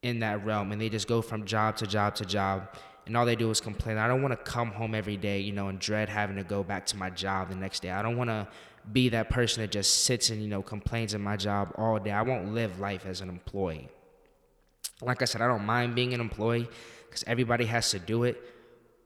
in that realm, and they just go from job to job to job, and all they do is complain. I don't want to come home every day, you know, and dread having to go back to my job the next day. I don't want to be that person that just sits and you know complains in my job all day. I won't live life as an employee. Like I said, I don't mind being an employee because everybody has to do it.